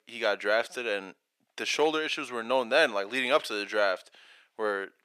he got drafted And the shoulder issues Were known then Like leading up to the draft Were